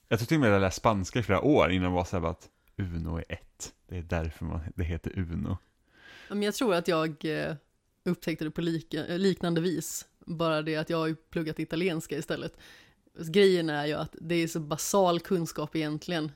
jag tror till och med jag läste spanska i flera år innan det var så att Uno är ett. Det är därför man, det heter Uno. men jag tror att jag upptäckte det på liknande vis. Bara det att jag har ju pluggat italienska istället. Grejen är ju att det är så basal kunskap egentligen.